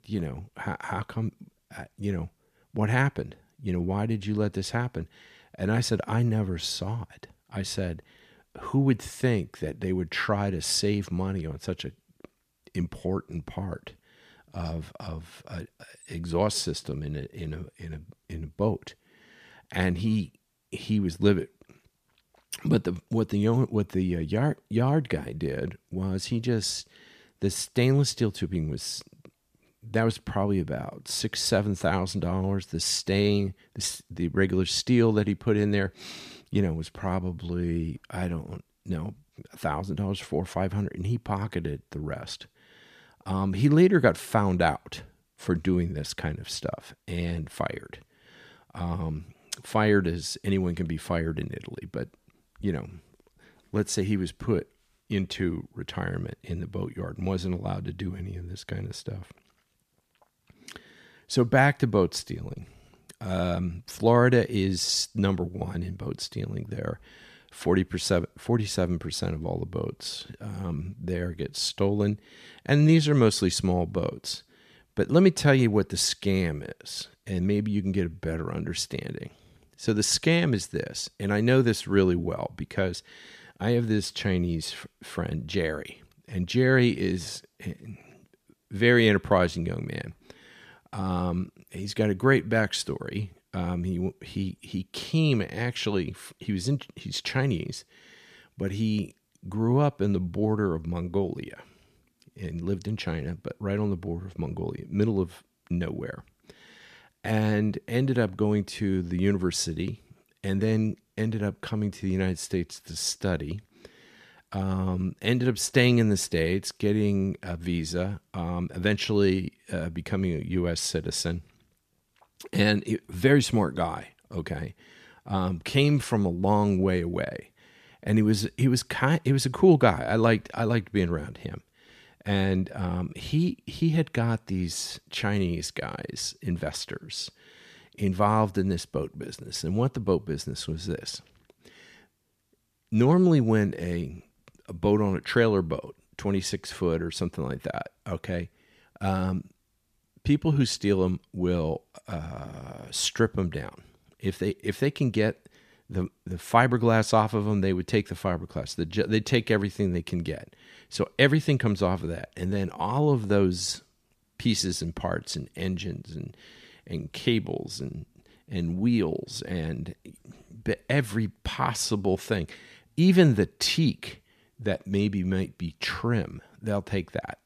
You know, how, how come, you know, what happened? You know, why did you let this happen? And I said, I never saw it. I said, Who would think that they would try to save money on such an important part? Of of a exhaust system in a, in a in a in a boat, and he he was livid. But the what the what the yard yard guy did was he just the stainless steel tubing was that was probably about six seven thousand dollars. The stain, the, the regular steel that he put in there, you know, was probably I don't know a thousand dollars four five hundred, and he pocketed the rest. Um, he later got found out for doing this kind of stuff and fired um, fired as anyone can be fired in italy but you know let's say he was put into retirement in the boatyard and wasn't allowed to do any of this kind of stuff so back to boat stealing um, florida is number one in boat stealing there 40%, 47% of all the boats um, there get stolen. And these are mostly small boats. But let me tell you what the scam is, and maybe you can get a better understanding. So, the scam is this, and I know this really well because I have this Chinese f- friend, Jerry, and Jerry is a very enterprising young man. Um, he's got a great backstory. Um, he he he came actually. He was in, he's Chinese, but he grew up in the border of Mongolia and lived in China, but right on the border of Mongolia, middle of nowhere, and ended up going to the university, and then ended up coming to the United States to study. Um, ended up staying in the states, getting a visa, um, eventually uh, becoming a U.S. citizen and it, very smart guy. Okay. Um, came from a long way away and he was, he was kind he was a cool guy. I liked, I liked being around him. And, um, he, he had got these Chinese guys investors involved in this boat business. And what the boat business was this normally when a, a boat on a trailer boat, 26 foot or something like that. Okay. Um, People who steal them will uh, strip them down. If they if they can get the, the fiberglass off of them, they would take the fiberglass. They they take everything they can get. So everything comes off of that, and then all of those pieces and parts and engines and and cables and and wheels and every possible thing, even the teak that maybe might be trim, they'll take that.